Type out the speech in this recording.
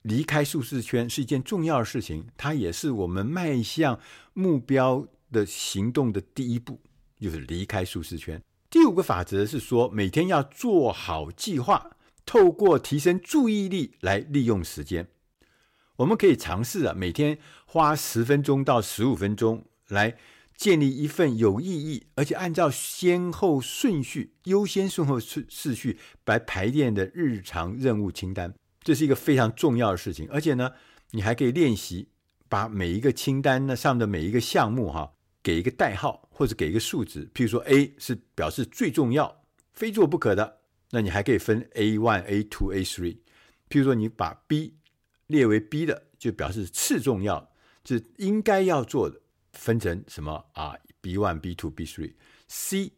离开舒适圈是一件重要的事情，它也是我们迈向目标的行动的第一步，就是离开舒适圈。第五个法则是说，每天要做好计划，透过提升注意力来利用时间。我们可以尝试啊，每天花十分钟到十五分钟来建立一份有意义，而且按照先后顺序、优先顺后顺序来排练的日常任务清单。这是一个非常重要的事情，而且呢，你还可以练习把每一个清单那上面的每一个项目哈，给一个代号或者给一个数值。譬如说，A 是表示最重要、非做不可的，那你还可以分 A one、A two、A three。譬如说，你把 B 列为 B 的，就表示次重要，就是应该要做的，分成什么啊？B one、B two、B three。C